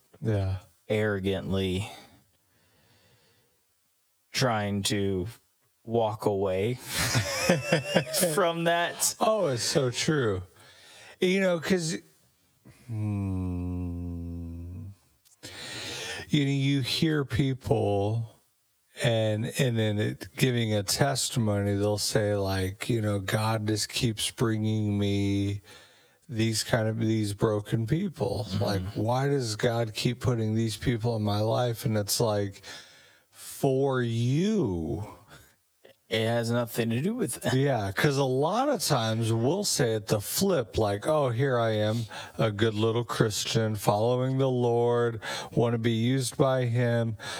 yeah. arrogantly trying to walk away from that. Oh, it's so true. You know, because you know, you hear people and and in it, giving a testimony they'll say like you know god just keeps bringing me these kind of these broken people mm-hmm. like why does god keep putting these people in my life and it's like for you it has nothing to do with that yeah because a lot of times we'll say at the flip like oh here i am a good little christian following the lord want to be used by him